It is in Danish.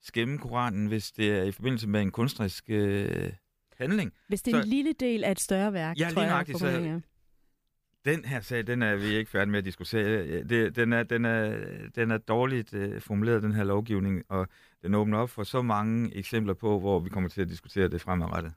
skæmme koranen, hvis det er i forbindelse med en kunstnerisk øh, handling. Hvis det er en så, lille del af et større værk, tror jeg. Ja, lige den her sag den er vi ikke færdige med at diskutere. Det, den er den er den er dårligt formuleret den her lovgivning og den åbner op for så mange eksempler på hvor vi kommer til at diskutere det fremadrettet.